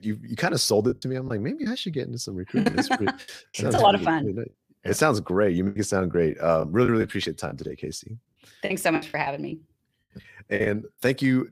you you kind of sold it to me i'm like maybe i should get into some recruitment it's, pretty, it's a lot of fun good. It sounds great. You make it sound great. Um, really, really appreciate the time today, Casey. Thanks so much for having me. And thank you